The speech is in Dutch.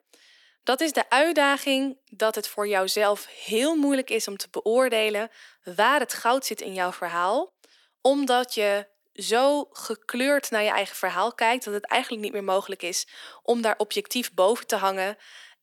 Dat is de uitdaging dat het voor jouzelf heel moeilijk is om te beoordelen waar het goud zit in jouw verhaal, omdat je zo gekleurd naar je eigen verhaal kijkt dat het eigenlijk niet meer mogelijk is om daar objectief boven te hangen